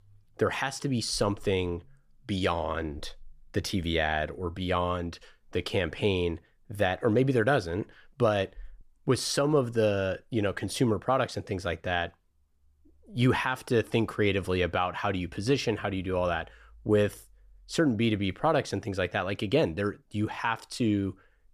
there has to be something beyond the tv ad or beyond the campaign that or maybe there doesn't but with some of the you know consumer products and things like that you have to think creatively about how do you position, how do you do all that with certain B2B products and things like that. Like again, there you have to